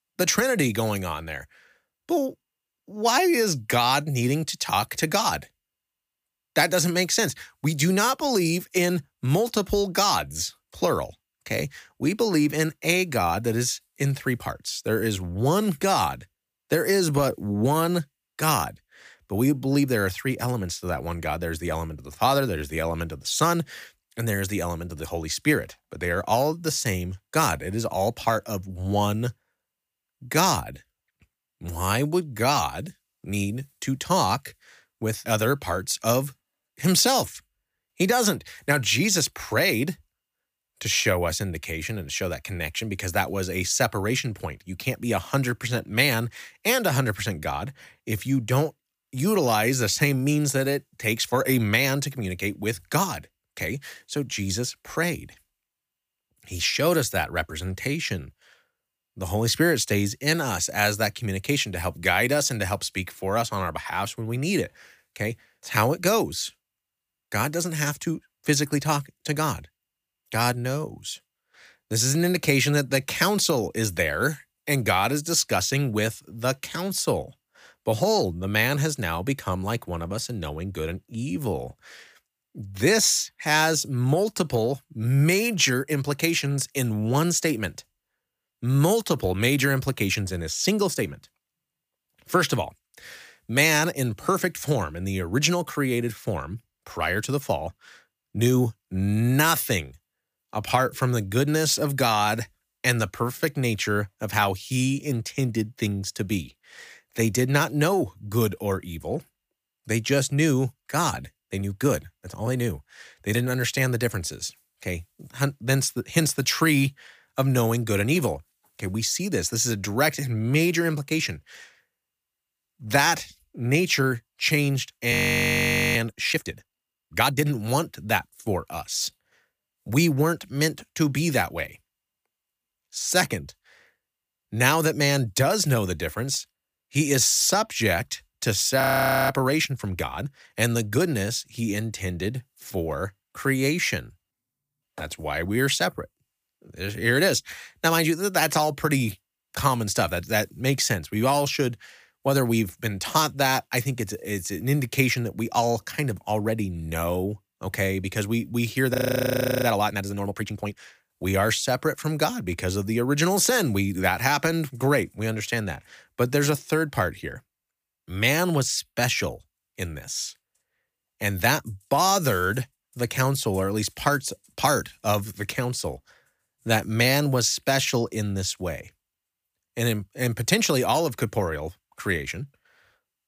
the Trinity going on there. But why is God needing to talk to God? That doesn't make sense. We do not believe in multiple gods, plural. Okay. We believe in a God that is in three parts. There is one God. There is but one God. But we believe there are three elements to that one God there's the element of the Father, there's the element of the Son. And there is the element of the Holy Spirit, but they are all the same God. It is all part of one God. Why would God need to talk with other parts of himself? He doesn't. Now, Jesus prayed to show us indication and to show that connection because that was a separation point. You can't be 100% man and 100% God if you don't utilize the same means that it takes for a man to communicate with God. Okay, so Jesus prayed. He showed us that representation. The Holy Spirit stays in us as that communication to help guide us and to help speak for us on our behalf when we need it. Okay, it's how it goes. God doesn't have to physically talk to God, God knows. This is an indication that the council is there and God is discussing with the council. Behold, the man has now become like one of us in knowing good and evil. This has multiple major implications in one statement. Multiple major implications in a single statement. First of all, man in perfect form, in the original created form prior to the fall, knew nothing apart from the goodness of God and the perfect nature of how he intended things to be. They did not know good or evil, they just knew God. They knew good. That's all they knew. They didn't understand the differences. Okay. Hence the, hence the tree of knowing good and evil. Okay. We see this. This is a direct and major implication. That nature changed and shifted. God didn't want that for us. We weren't meant to be that way. Second, now that man does know the difference, he is subject to. Separation from God and the goodness He intended for creation—that's why we are separate. Here it is. Now, mind you, that's all pretty common stuff. That that makes sense. We all should, whether we've been taught that. I think it's it's an indication that we all kind of already know. Okay, because we we hear that a lot, and that is a normal preaching point. We are separate from God because of the original sin. We that happened. Great, we understand that. But there's a third part here man was special in this and that bothered the council or at least parts part of the council that man was special in this way and in, and potentially all of corporeal creation